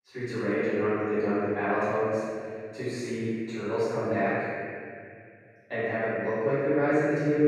streets of rage and knowing what they've done with battle toads to see turtles come back and have it look like the rise of the